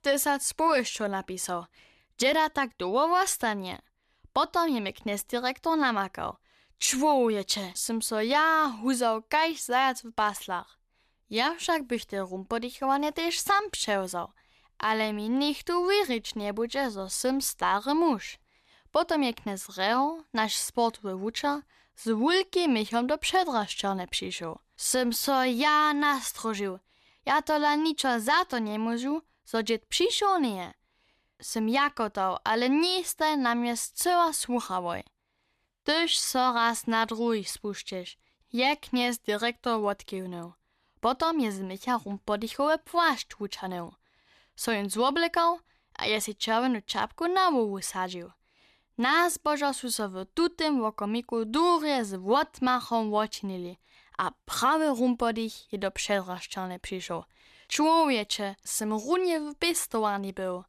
tisát spoušťo napísal. Děda tak důvod vlastně. Potom je mi kněz direktor namakal. Čvou ječe, jsem se já huzal kajš zajac v baslách. Já však bych ty rumpodichovaně tež sam přehozal. Ale mi nikdo vyřič nebude, že jsem starý muž. Potem jak nie zreł, nasz sport wyłuča, z wulki myślą do przedraż czarne przyszło. Sem so ja nastrożył, ja to la za to nie muszę, za dziec przyszło nie. Sem jak ottał, ale nie na nam jest cała słuchaboj. Toż co so raz na drugi spuścisz, jak nie jest dyrektor w Potom Potem je zmycharum pod ich owe płaszcz uczanęł. So złoblekał, a ja się czapku na wół usadził. Nas bożosłysowie w tym okoliku długie z wotmachą oczynili, a prawy rumpodych i do, do przedwrażalnej przyszedł. Człowiecze, jestem w wypistowany był,